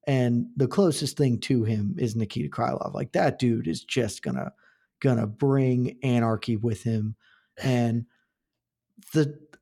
And the closest thing to him is Nikita Krylov. Like that dude is just gonna, gonna bring anarchy with him. And the,